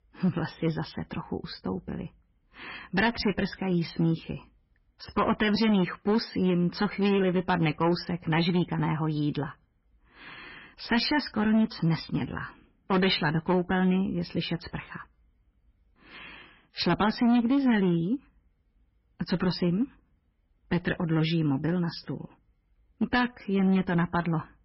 Vlasy zase trochu ustoupily. Bratři prskají smíchy. Z pootevřených pus jim co chvíli vypadne kousek nažvíkaného jídla. Saša skoro nic nesnědla. Odešla do koupelny, jestli slyšet sprcha. Šlapal si někdy zelí? A co prosím? Petr odloží mobil na stůl. Tak jen mě to napadlo,